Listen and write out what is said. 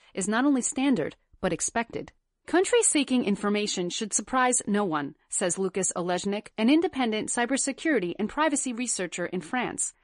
is not only standard, but expected. Country-seeking information should surprise no one, says Lucas Olejnik, an independent cybersecurity and privacy researcher in France.